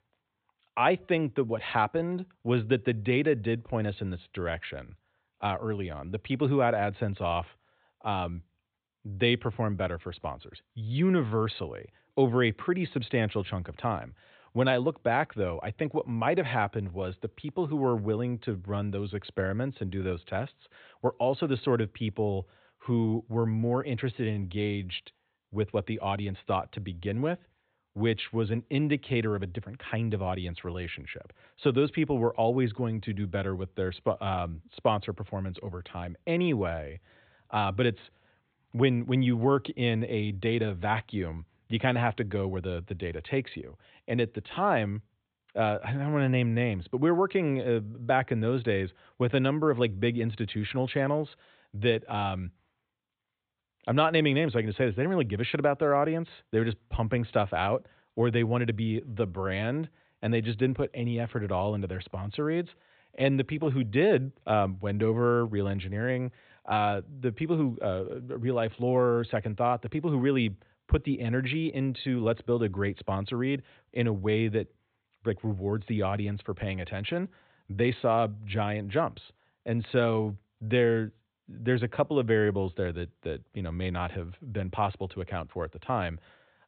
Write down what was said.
i think that what happened was that the data did point us in this direction uh, early on the people who had adsense off um, they performed better for sponsors universally over a pretty substantial chunk of time when i look back though i think what might have happened was the people who were willing to run those experiments and do those tests were also the sort of people who were more interested and engaged with what the audience thought to begin with which was an indicator of a different kind of audience relationship. So those people were always going to do better with their sp- um, sponsor performance over time, anyway. Uh, but it's when when you work in a data vacuum, you kind of have to go where the the data takes you. And at the time, uh, I don't want to name names, but we we're working uh, back in those days with a number of like big institutional channels that. Um, i'm not naming names so i can just say this they didn't really give a shit about their audience they were just pumping stuff out or they wanted to be the brand and they just didn't put any effort at all into their sponsor reads and the people who did um, wendover real engineering uh, the people who uh, real life lore second thought the people who really put the energy into let's build a great sponsor read in a way that like rewards the audience for paying attention they saw giant jumps and so they're there's a couple of variables there that that you know may not have been possible to account for at the time